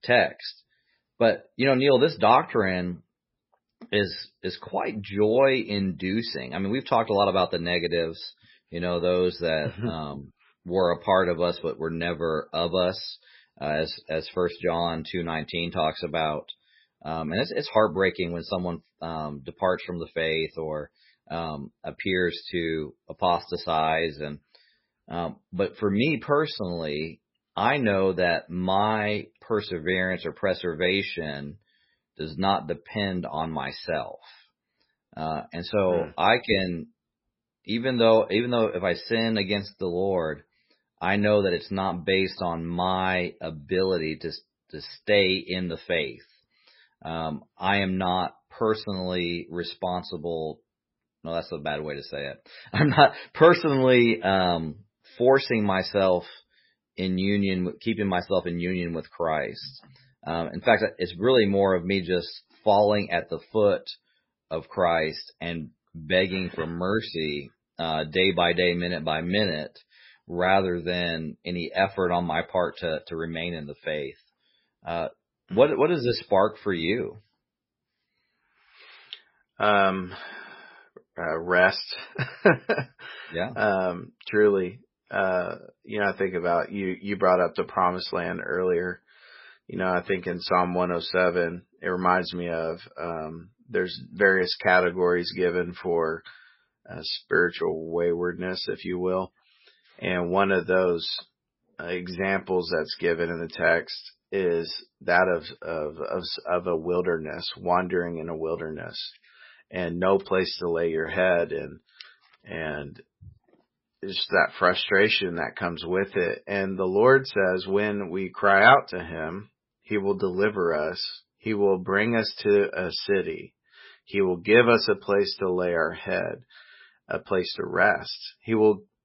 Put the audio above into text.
text, but you know, Neil, this doctrine is is quite joy inducing. I mean, we've talked a lot about the negatives, you know, those that um, were a part of us but were never of us, uh, as as First John two nineteen talks about. Um, and it's, it's heartbreaking when someone um, departs from the faith or um, appears to apostatize and. Um, but for me personally, I know that my perseverance or preservation does not depend on myself, uh, and so yeah. I can, even though even though if I sin against the Lord, I know that it's not based on my ability to to stay in the faith. Um, I am not personally responsible. No, that's a bad way to say it. I'm not personally. Um, Forcing myself in union, with keeping myself in union with Christ. Um, in fact, it's really more of me just falling at the foot of Christ and begging for mercy, uh, day by day, minute by minute, rather than any effort on my part to to remain in the faith. Uh, what what does this spark for you? Um, uh, rest. yeah. Um, truly uh you know i think about you you brought up the promised land earlier you know i think in psalm 107 it reminds me of um, there's various categories given for uh, spiritual waywardness if you will and one of those examples that's given in the text is that of of of of a wilderness wandering in a wilderness and no place to lay your head in, and and just that frustration that comes with it and the Lord says, when we cry out to him, He will deliver us, He will bring us to a city. He will give us a place to lay our head, a place to rest. He will